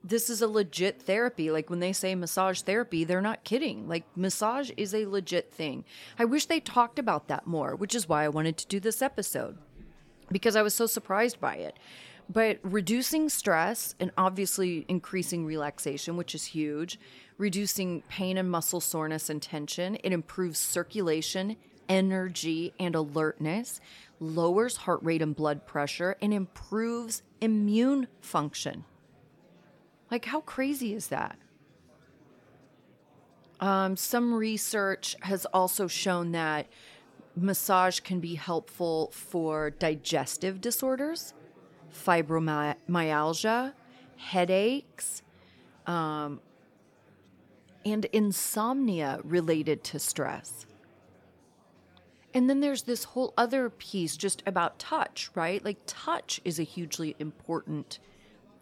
this is a legit therapy. Like when they say massage therapy, they're not kidding. Like massage is a legit thing. I wish they talked about that more, which is why I wanted to do this episode because I was so surprised by it. But reducing stress and obviously increasing relaxation, which is huge, reducing pain and muscle soreness and tension, it improves circulation, energy, and alertness, lowers heart rate and blood pressure, and improves immune function. Like, how crazy is that? Um, some research has also shown that massage can be helpful for digestive disorders. Fibromyalgia, headaches, um, and insomnia related to stress. And then there's this whole other piece just about touch, right? Like, touch is a hugely important